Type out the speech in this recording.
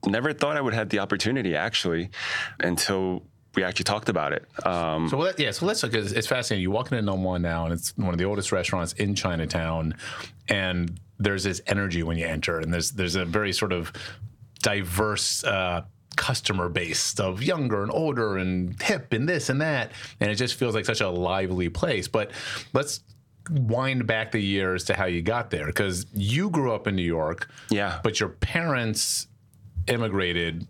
never thought I would have the opportunity actually until we actually talked about it. Um, so what, yeah, so let's look. It's, it's fascinating. You walk into No now, and it's one of the oldest restaurants in Chinatown, and there's this energy when you enter, and there's there's a very sort of diverse. Uh, Customer based of younger and older and hip and this and that. And it just feels like such a lively place. But let's wind back the years to how you got there because you grew up in New York. Yeah. But your parents immigrated